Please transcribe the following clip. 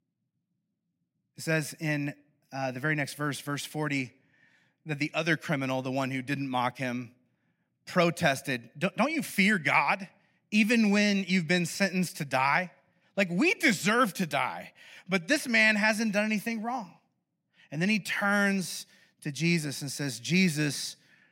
It says in uh, the very next verse, verse 40, that the other criminal, the one who didn't mock him, protested Don't you fear God even when you've been sentenced to die? Like, we deserve to die, but this man hasn't done anything wrong. And then he turns to Jesus and says, Jesus,